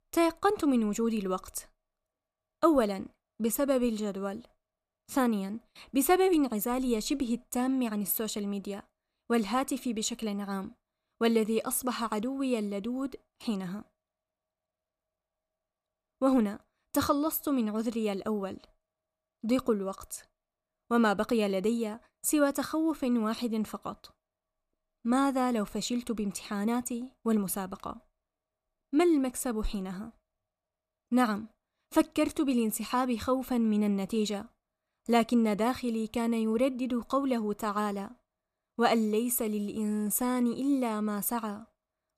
تيقنت من وجود الوقت. أولاً، بسبب الجدول. ثانيًا، بسبب انعزالي شبه التام عن السوشيال ميديا، والهاتف بشكل عام، والذي أصبح عدوي اللدود حينها. وهنا، تخلصت من عذري الأول: ضيق الوقت. وما بقي لدي سوى تخوف واحد فقط ماذا لو فشلت بامتحاناتي والمسابقه ما المكسب حينها نعم فكرت بالانسحاب خوفا من النتيجه لكن داخلي كان يردد قوله تعالى وان ليس للانسان الا ما سعى